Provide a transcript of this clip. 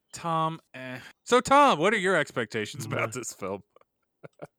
Tom. Eh. So, Tom, what are your expectations mm. about this film?